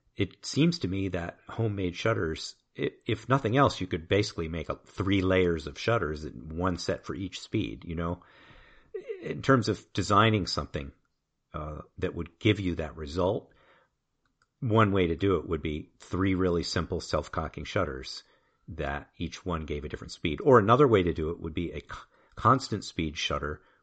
it seems to me that homemade shutters, if nothing else, you could basically make up three layers of shutters, in one set for each speed, you know? In terms of designing something uh that would give you that result, one way to do it would be three really simple self-cocking shutters that each one gave a different speed or another way to do it would be a c- constant speed shutter